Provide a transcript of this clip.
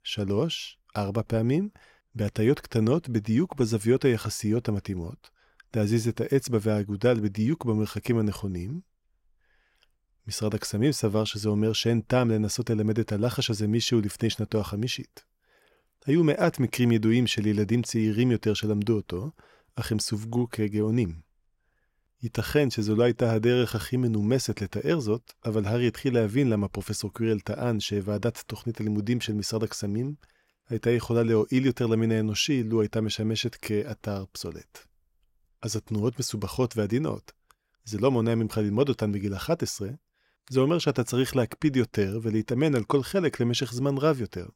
שלוש, ארבע פעמים, בהטיות קטנות בדיוק בזוויות היחסיות המתאימות, להזיז את האצבע והאגודל בדיוק במרחקים הנכונים. משרד הקסמים סבר שזה אומר שאין טעם לנסות ללמד את הלחש הזה מישהו לפני שנתו החמישית. היו מעט מקרים ידועים של ילדים צעירים יותר שלמדו אותו, אך הם סווגו כגאונים. ייתכן שזו לא הייתה הדרך הכי מנומסת לתאר זאת, אבל הארי התחיל להבין למה פרופסור קווירל טען שוועדת תוכנית הלימודים של משרד הקסמים הייתה יכולה להועיל יותר למין האנושי לו הייתה משמשת כאתר פסולת. אז התנועות מסובכות ועדינות, זה לא מונע ממך ללמוד אותן בגיל 11, זה אומר שאתה צריך להקפיד יותר ולהתאמן על כל חלק למשך זמן רב יותר.